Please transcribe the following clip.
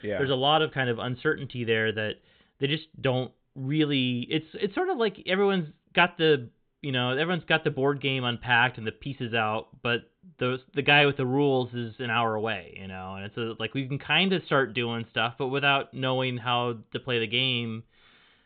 there's a lot of kind of uncertainty there that they just don't really it's it's sort of like everyone's got the you know everyone's got the board game unpacked and the pieces out but those the guy with the rules is an hour away you know and it's a, like we can kind of start doing stuff but without knowing how to play the game